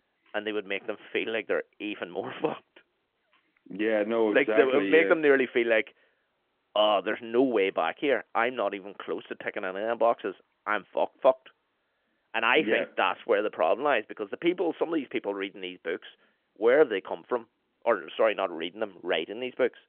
and they would make them feel like they're even more fucked. Yeah, no, like exactly like it would make yeah. them nearly feel like Oh, uh, there's no way back here. I'm not even close to ticking any of them boxes. I'm fuck fucked. And I yeah. think that's where the problem lies because the people some of these people reading these books, where have they come from? Or sorry, not reading them, writing these books.